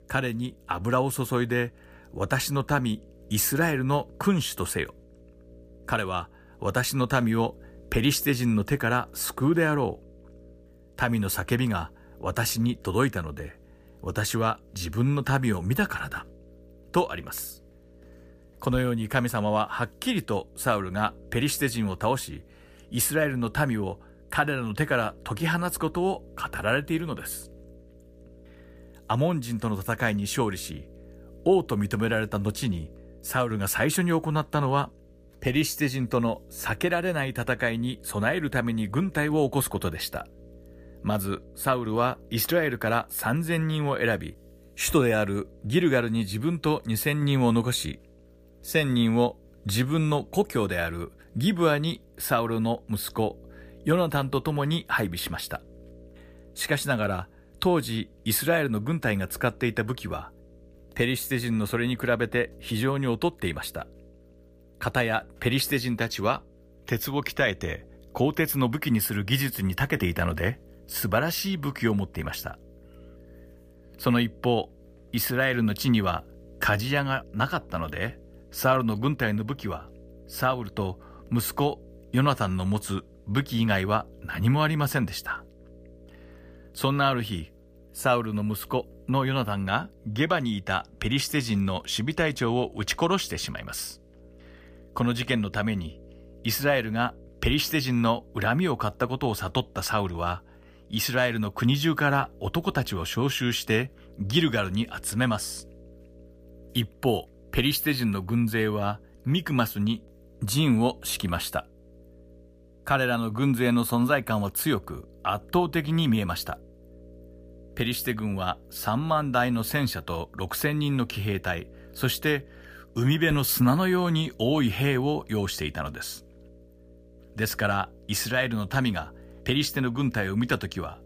彼に油を注いで私の民イスラエルの君主とせよ。彼は私の民をペリシテ人の手から救うであろう。民の叫びが私に届いたので、私は自分の民を見たからだ。とあります。このように神様ははっきりとサウルがペリシテ人を倒し、イスラエルの民を彼らの手から解き放つことを語られているのです。アモン人との戦いに勝利し、王と認められた後にサウルが最初に行ったのは、ペリシテ人との避けられない戦いに備えるために軍隊を起こすことでした。まず、サウルはイスラエルから3000人を選び、首都であるギルガルに自分と2000人を残し、1000人を自分の故郷であるギブアにサウルの息子、ヨナタンと共に配備しました。しかしながら、当時イスラエルの軍隊が使っていた武器は、ペリシテ人のそれに比べて非常に劣っていました。かたやペリシテ人たちは、鉄を鍛えて、鋼鉄の武器にする技術に長けていたので、素晴らしい武器を持っていました。その一方、イスラエルの地には鍛冶屋がなかったので、サウルの軍隊の武器は、サウルと息子、ヨナタンの持つ武器以外は何もありませんでした。そんなある日、サウルの息子のヨナタンが、ゲバにいたペリシテ人の守備隊長を撃ち殺してしまいます。この事件のために、イスラエルがペリシテ人の恨みを買ったことを悟ったサウルは、イスラエルの国中から男たちを召集してギルガルに集めます。一方、ペリシテ人の軍勢はミクマスに陣を敷きました。彼らの軍勢の存在感は強く圧倒的に見えました。ペリシテ軍は3万台の戦車と6000人の騎兵隊、そして海辺の砂のように多い兵を用していたのです。ですから、イスラエルの民がペリシテの軍隊を見たときは